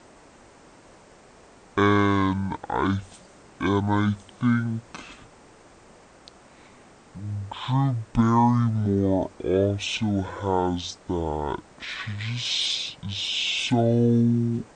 And I th- and I think Drew Barrymore also has that. She just is so